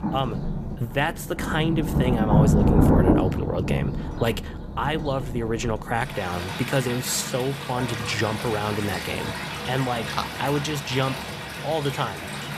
Um, that's the kind of thing I'm always looking for in an open world game. Like I loved the original Crackdown because it was so fun to jump around in that game, and like uh- I would just jump all the time,